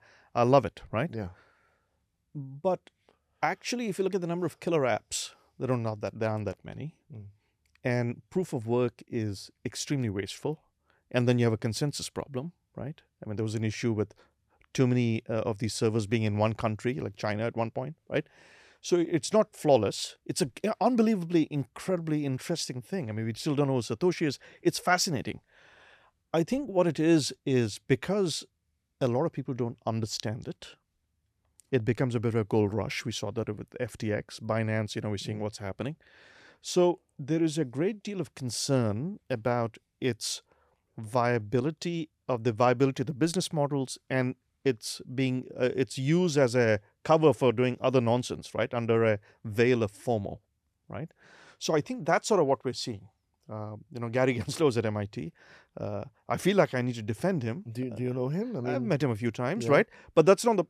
i love it, right? yeah. but actually, if you look at the number of killer apps, there aren't that many. Mm. and proof of work is extremely wasteful. and then you have a consensus problem, right? i mean, there was an issue with too many of these servers being in one country, like China, at one point, right? So it's not flawless. It's an unbelievably, incredibly interesting thing. I mean, we still don't know what Satoshi is. It's fascinating. I think what it is is because a lot of people don't understand it. It becomes a bit of a gold rush. We saw that with FTX, Binance. You know, we're seeing what's happening. So there is a great deal of concern about its viability of the viability of the business models and it's being uh, it's used as a cover for doing other nonsense right under a veil of fomo right so i think that's sort of what we're seeing uh, you know gary is at mit uh, i feel like i need to defend him do you, do you know him I mean, i've met him a few times yeah. right but that's not the